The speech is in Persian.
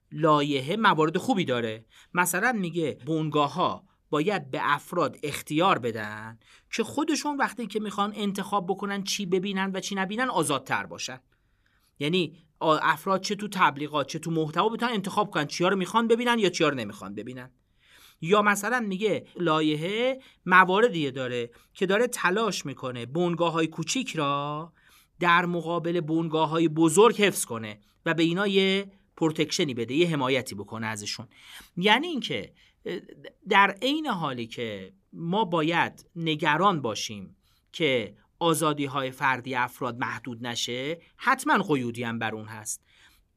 لایه موارد خوبی داره مثلا میگه بونگاه ها باید به افراد اختیار بدن که خودشون وقتی که میخوان انتخاب بکنن چی ببینن و چی نبینن آزادتر باشن یعنی افراد چه تو تبلیغات چه تو محتوا بتونن انتخاب کنن چیا رو میخوان ببینن یا چیا نمیخوان ببینن یا مثلا میگه لایحه مواردی داره که داره تلاش میکنه بونگاه های کوچیک را در مقابل بونگاه های بزرگ حفظ کنه و به اینا یه پروتکشنی بده یه حمایتی بکنه ازشون یعنی اینکه در عین حالی که ما باید نگران باشیم که آزادی های فردی افراد محدود نشه حتما قیودی هم بر اون هست